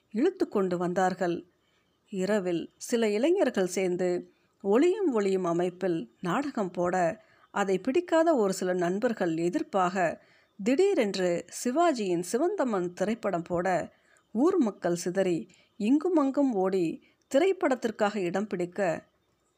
இழுத்து கொண்டு வந்தார்கள் இரவில் சில இளைஞர்கள் சேர்ந்து ஒளியும் ஒளியும் அமைப்பில் நாடகம் போட அதை பிடிக்காத ஒரு சில நண்பர்கள் எதிர்ப்பாக திடீரென்று சிவாஜியின் சிவந்தம்மன் திரைப்படம் போட ஊர் மக்கள் சிதறி இங்கும் அங்கும் ஓடி திரைப்படத்திற்காக இடம் பிடிக்க